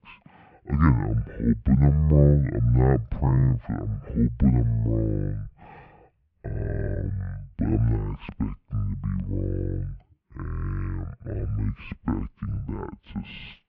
Again, I'm hoping I'm wrong. I'm not praying for I'm hoping I'm wrong. Um, but I'm not expecting to be wrong, and I'm expecting that to